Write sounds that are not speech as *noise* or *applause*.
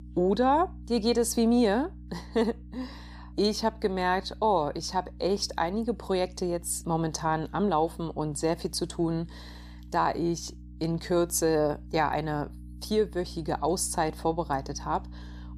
Oder dir geht es wie mir. *laughs* ich habe gemerkt, oh, ich habe echt einige Projekte jetzt momentan am Laufen und sehr viel zu tun, da ich in Kürze ja eine vierwöchige Auszeit vorbereitet habe